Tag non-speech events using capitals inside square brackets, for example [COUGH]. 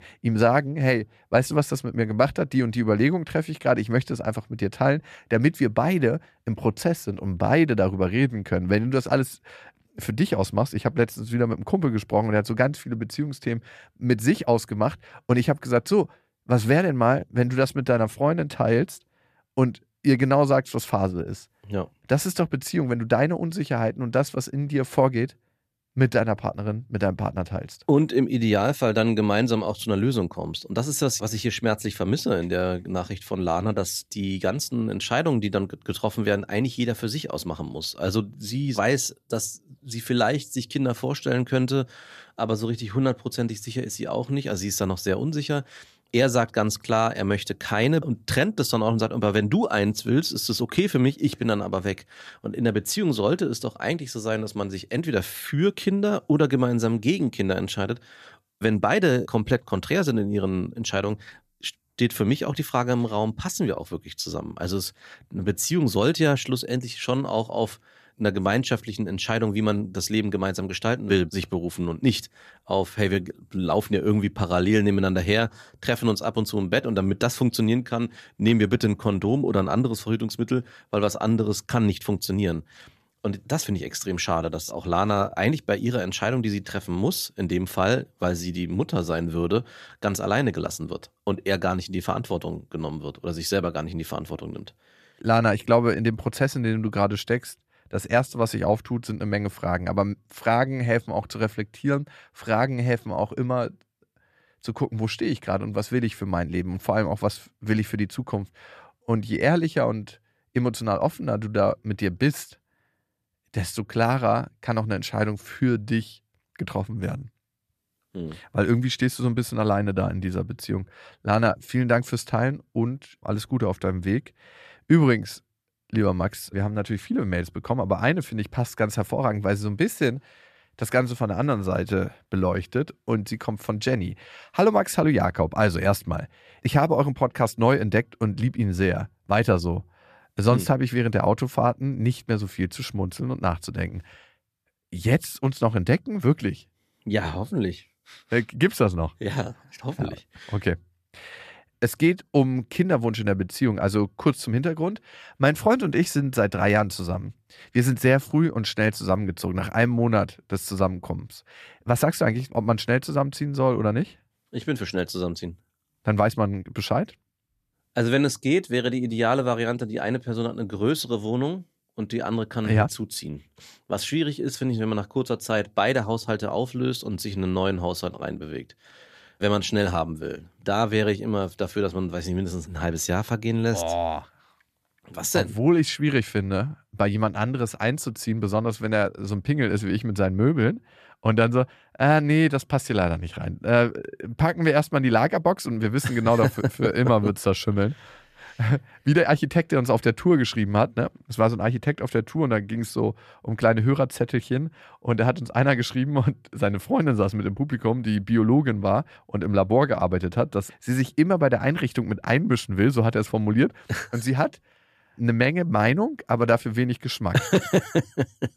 Ihm sagen, hey, weißt du, was das mit mir gemacht hat? Die und die Überlegung treffe ich gerade, ich möchte es einfach mit dir teilen, damit wir beide im Prozess sind und beide darüber reden können. Wenn du das alles für dich ausmachst, ich habe letztens wieder mit einem Kumpel gesprochen und er hat so ganz viele Beziehungsthemen mit sich ausgemacht. Und ich habe gesagt: So, was wäre denn mal, wenn du das mit deiner Freundin teilst und ihr genau sagst, was Phase ist. Ja. Das ist doch Beziehung, wenn du deine Unsicherheiten und das, was in dir vorgeht, mit deiner Partnerin, mit deinem Partner teilst. Und im Idealfall dann gemeinsam auch zu einer Lösung kommst. Und das ist das, was ich hier schmerzlich vermisse in der Nachricht von Lana, dass die ganzen Entscheidungen, die dann getroffen werden, eigentlich jeder für sich ausmachen muss. Also sie weiß, dass sie vielleicht sich Kinder vorstellen könnte, aber so richtig hundertprozentig sicher ist sie auch nicht. Also sie ist da noch sehr unsicher. Er sagt ganz klar, er möchte keine und trennt das dann auch und sagt, aber wenn du eins willst, ist es okay für mich, ich bin dann aber weg. Und in der Beziehung sollte es doch eigentlich so sein, dass man sich entweder für Kinder oder gemeinsam gegen Kinder entscheidet. Wenn beide komplett konträr sind in ihren Entscheidungen, steht für mich auch die Frage im Raum, passen wir auch wirklich zusammen? Also es, eine Beziehung sollte ja schlussendlich schon auch auf einer gemeinschaftlichen Entscheidung, wie man das Leben gemeinsam gestalten will, sich berufen und nicht auf, hey, wir laufen ja irgendwie parallel nebeneinander her, treffen uns ab und zu im Bett und damit das funktionieren kann, nehmen wir bitte ein Kondom oder ein anderes Verhütungsmittel, weil was anderes kann nicht funktionieren. Und das finde ich extrem schade, dass auch Lana eigentlich bei ihrer Entscheidung, die sie treffen muss, in dem Fall, weil sie die Mutter sein würde, ganz alleine gelassen wird und er gar nicht in die Verantwortung genommen wird oder sich selber gar nicht in die Verantwortung nimmt. Lana, ich glaube, in dem Prozess, in dem du gerade steckst, das erste, was sich auftut, sind eine Menge Fragen. Aber Fragen helfen auch zu reflektieren. Fragen helfen auch immer zu gucken, wo stehe ich gerade und was will ich für mein Leben und vor allem auch, was will ich für die Zukunft. Und je ehrlicher und emotional offener du da mit dir bist, desto klarer kann auch eine Entscheidung für dich getroffen werden. Mhm. Weil irgendwie stehst du so ein bisschen alleine da in dieser Beziehung. Lana, vielen Dank fürs Teilen und alles Gute auf deinem Weg. Übrigens. Lieber Max, wir haben natürlich viele Mails bekommen, aber eine, finde ich, passt ganz hervorragend, weil sie so ein bisschen das Ganze von der anderen Seite beleuchtet und sie kommt von Jenny. Hallo Max, hallo Jakob. Also erstmal, ich habe euren Podcast neu entdeckt und liebe ihn sehr. Weiter so. Sonst hm. habe ich während der Autofahrten nicht mehr so viel zu schmunzeln und nachzudenken. Jetzt uns noch entdecken, wirklich? Ja, hoffentlich. Äh, gibt's das noch? Ja, hoffentlich. Ja. Okay. Es geht um Kinderwunsch in der Beziehung. Also kurz zum Hintergrund. Mein Freund und ich sind seit drei Jahren zusammen. Wir sind sehr früh und schnell zusammengezogen, nach einem Monat des Zusammenkommens. Was sagst du eigentlich, ob man schnell zusammenziehen soll oder nicht? Ich bin für schnell zusammenziehen. Dann weiß man Bescheid? Also, wenn es geht, wäre die ideale Variante, die eine Person hat eine größere Wohnung und die andere kann ja. hinzuziehen. Was schwierig ist, finde ich, wenn man nach kurzer Zeit beide Haushalte auflöst und sich in einen neuen Haushalt reinbewegt. Wenn man schnell haben will. Da wäre ich immer dafür, dass man weiß nicht, mindestens ein halbes Jahr vergehen lässt. Boah. Was denn? Obwohl ich es schwierig finde, bei jemand anderes einzuziehen, besonders wenn er so ein Pingel ist wie ich mit seinen Möbeln und dann so, äh, nee, das passt hier leider nicht rein. Äh, packen wir erstmal in die Lagerbox und wir wissen genau, für immer [LAUGHS] wird es da schimmeln. Wie der Architekt, der uns auf der Tour geschrieben hat, ne? Es war so ein Architekt auf der Tour, und da ging es so um kleine Hörerzettelchen. Und er hat uns einer geschrieben, und seine Freundin saß mit im Publikum, die Biologin war und im Labor gearbeitet hat, dass sie sich immer bei der Einrichtung mit einmischen will, so hat er es formuliert. Und sie hat eine Menge Meinung, aber dafür wenig Geschmack.